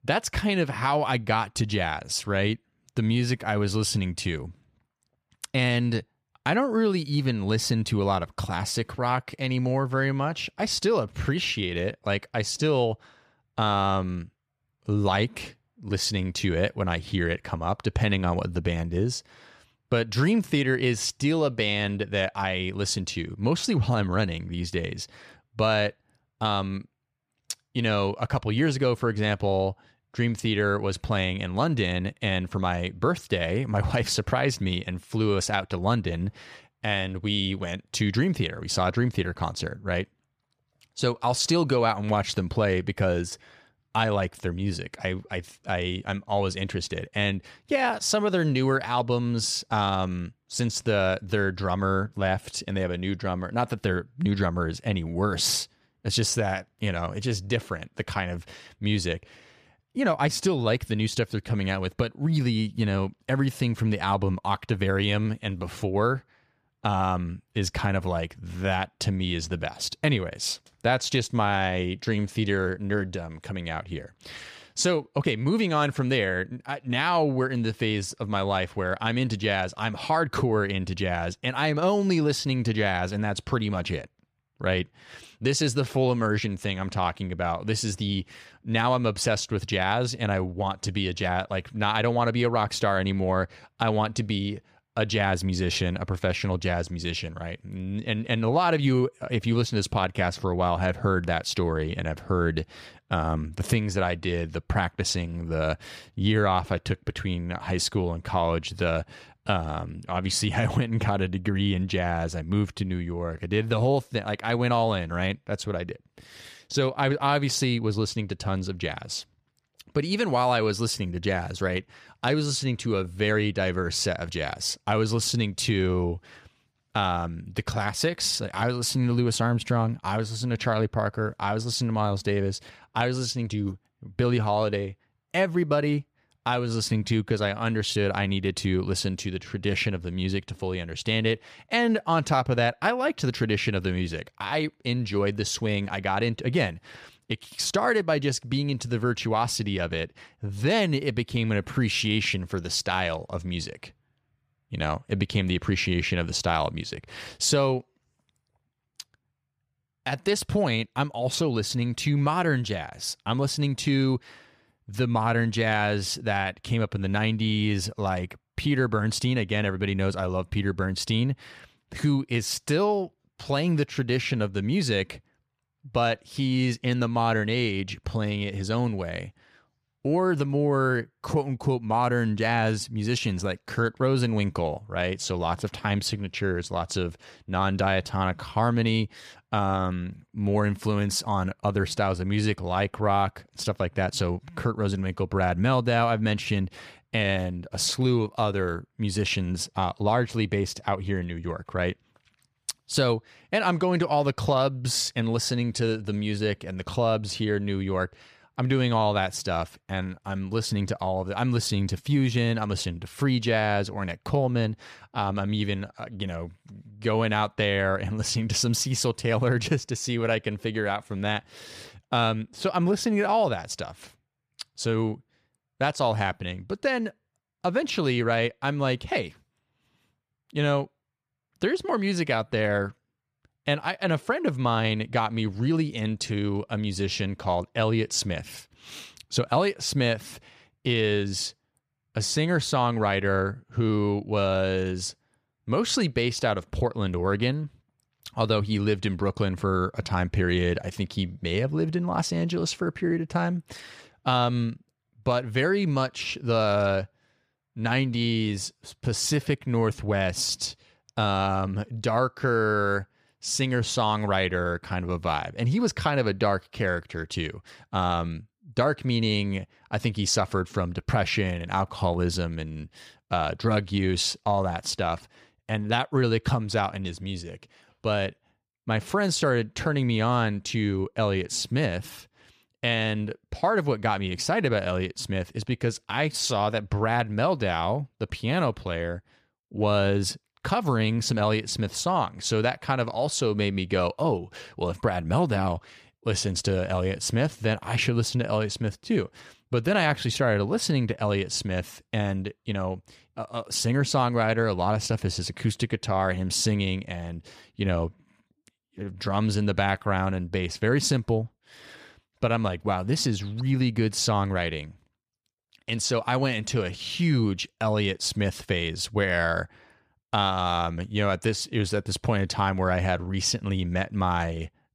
that's kind of how I got to jazz, right? The music I was listening to. And I don't really even listen to a lot of classic rock anymore very much. I still appreciate it. Like, I still um, like listening to it when i hear it come up depending on what the band is but dream theater is still a band that i listen to mostly while i'm running these days but um you know a couple of years ago for example dream theater was playing in london and for my birthday my wife surprised me and flew us out to london and we went to dream theater we saw a dream theater concert right so i'll still go out and watch them play because I like their music. I, I, I, I'm I always interested. And yeah, some of their newer albums, um, since the their drummer left and they have a new drummer, not that their new drummer is any worse. It's just that, you know, it's just different, the kind of music. You know, I still like the new stuff they're coming out with, but really, you know, everything from the album Octavarium and before. Um, is kind of like that to me. Is the best, anyways. That's just my dream theater nerddom coming out here. So, okay, moving on from there. Now we're in the phase of my life where I'm into jazz. I'm hardcore into jazz, and I'm only listening to jazz, and that's pretty much it, right? This is the full immersion thing I'm talking about. This is the now I'm obsessed with jazz, and I want to be a jazz like not. I don't want to be a rock star anymore. I want to be a jazz musician a professional jazz musician right and, and a lot of you if you listen to this podcast for a while have heard that story and have heard um, the things that i did the practicing the year off i took between high school and college the um, obviously i went and got a degree in jazz i moved to new york i did the whole thing like i went all in right that's what i did so i obviously was listening to tons of jazz but even while i was listening to jazz right i was listening to a very diverse set of jazz i was listening to um, the classics i was listening to louis armstrong i was listening to charlie parker i was listening to miles davis i was listening to billy holiday everybody i was listening to because i understood i needed to listen to the tradition of the music to fully understand it and on top of that i liked the tradition of the music i enjoyed the swing i got into again it started by just being into the virtuosity of it. Then it became an appreciation for the style of music. You know, it became the appreciation of the style of music. So at this point, I'm also listening to modern jazz. I'm listening to the modern jazz that came up in the 90s, like Peter Bernstein. Again, everybody knows I love Peter Bernstein, who is still playing the tradition of the music. But he's in the modern age, playing it his own way, or the more quote-unquote modern jazz musicians like Kurt Rosenwinkel, right? So lots of time signatures, lots of non-diatonic harmony, um, more influence on other styles of music like rock, stuff like that. So Kurt Rosenwinkel, Brad Meldow, I've mentioned, and a slew of other musicians uh, largely based out here in New York, right? So, and I'm going to all the clubs and listening to the music and the clubs here in New York. I'm doing all that stuff and I'm listening to all of it. I'm listening to Fusion. I'm listening to Free Jazz, Ornette Coleman. Um, I'm even, uh, you know, going out there and listening to some Cecil Taylor just to see what I can figure out from that. Um, so I'm listening to all that stuff. So that's all happening. But then eventually, right, I'm like, hey, you know, there is more music out there, and I and a friend of mine got me really into a musician called Elliot Smith. So, Elliot Smith is a singer songwriter who was mostly based out of Portland, Oregon. Although he lived in Brooklyn for a time period, I think he may have lived in Los Angeles for a period of time, um, but very much the nineties Pacific Northwest. Um darker singer songwriter, kind of a vibe, and he was kind of a dark character too um, dark meaning I think he suffered from depression and alcoholism and uh, drug use, all that stuff, and that really comes out in his music. But my friends started turning me on to Elliot Smith, and part of what got me excited about Elliot Smith is because I saw that Brad Meldow, the piano player, was covering some elliott smith songs so that kind of also made me go oh well if brad meldow listens to Elliot smith then i should listen to elliott smith too but then i actually started listening to Elliot smith and you know a, a singer songwriter a lot of stuff is his acoustic guitar him singing and you know drums in the background and bass very simple but i'm like wow this is really good songwriting and so i went into a huge elliott smith phase where um, you know at this it was at this point in time where i had recently met my